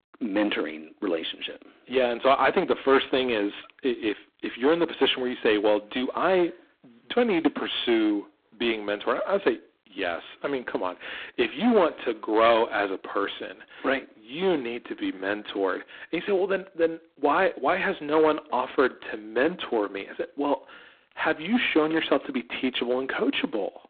mentoring relationship. Yeah, and so I think the first thing is if if you're in the position where you say, "Well, do I?" Do I need to pursue being mentored? I would say, "Yes, I mean, come on, if you want to grow as a person, right you need to be mentored and you say well then then why why has no one offered to mentor me?" I said, "Well, have you shown yourself to be teachable and coachable